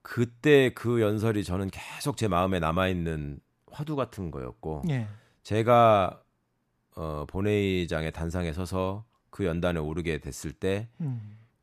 그때 그 연설이 저는 계속 제 마음에 남아 있는 화두 같은 거였고, 네. 제가 어본회의장에 단상에 서서 그 연단에 오르게 됐을